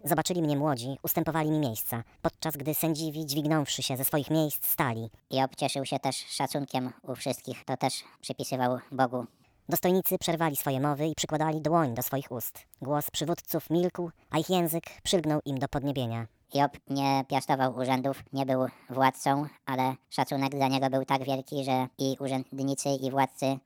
Zobaczyli mnie młodzi, ustępowali mi miejsca, podczas gdy sędziwi, dźwignąwszy się ze swoich miejsc, stali. Job cieszył się też szacunkiem u wszystkich, to też przypisywał Bogu. Dostojnicy przerwali swoje mowy i przykładali dłoń do swoich ust. Głos przywódców milkł, a ich język przylgnął im do podniebienia. Job nie piastował urzędów, nie był władcą, ale szacunek dla niego był tak wielki, że i urzędnicy, i władcy